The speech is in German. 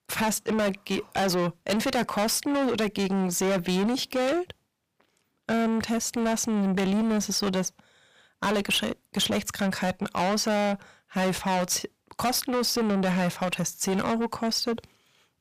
fast immer, ge- also entweder kostenlos oder gegen sehr wenig Geld ähm, testen lassen. In Berlin ist es so, dass alle Gesch- Geschlechtskrankheiten außer HIV z- kostenlos sind und der HIV-Test 10 Euro kostet.